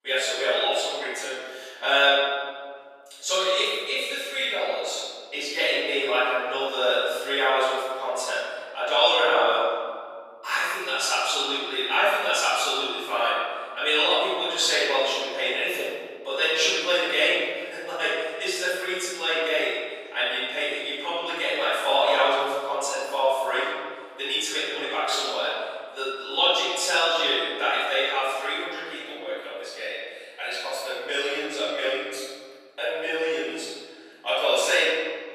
we have so we have a lot of sun cream too. Um, so if if the three dollars is getting me like another three hours worth of content, a dollar an hour, I think that's absolutely I think that's absolutely fine. I mean, a lot of people are just saying, "Well, they shouldn't be paying anything," but then you shouldn't be playing the game. Like this is a free-to-play game, and you pay—you're probably getting like 40 hours worth of content for free. They need to make the money back somewhere. The the logic tells you that if they have 300 people working on this game and it's cost them millions and millions and millions of dollars—say,